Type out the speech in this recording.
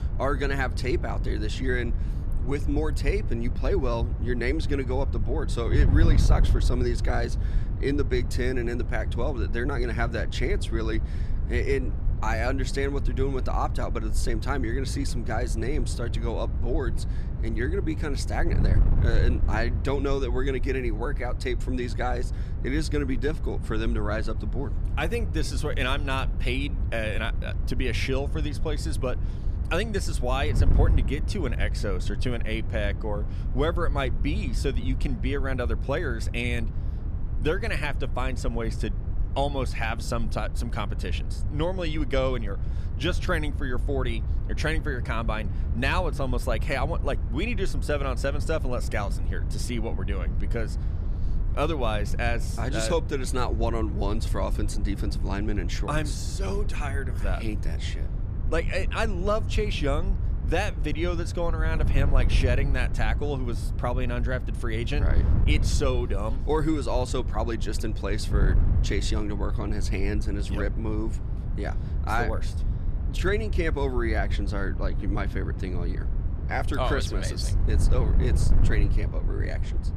are going to have tape out there this year and with more tape and you play well your name's going to go up the board so it really sucks for some of these guys in the big 10 and in the pac 12 that they're not going to have that chance really and, and- I understand what they're doing with the opt out, but at the same time, you're going to see some guys' names start to go up boards, and you're going to be kind of stagnant there. Uh, and I don't know that we're going to get any workout tape from these guys. It is going to be difficult for them to rise up the board. I think this is what, and I'm not paid uh, and I, uh, to be a shill for these places, but I think this is why it's important to get to an Exos or to an Apex or wherever it might be, so that you can be around other players. And they're going to have to find some ways to almost have some t- some competitions normally you would go and you're just training for your 40 you're training for your combine now it's almost like hey i want like we need to do some seven on seven stuff and let scouts in here to see what we're doing because otherwise as i just uh, hope that it's not one-on-ones for offense and defensive linemen and shorts. i'm so tired of that I hate that shit like I love Chase Young. That video that's going around of him like shedding that tackle, who was probably an undrafted free agent. Right. It's so dumb, or who is also probably just in place for Chase Young to work on his hands and his yep. rip move. Yeah, it's I, the worst. Training camp overreactions are like my favorite thing all year. After oh, Christmas, it's it's, it's, over, it's training camp overreactions.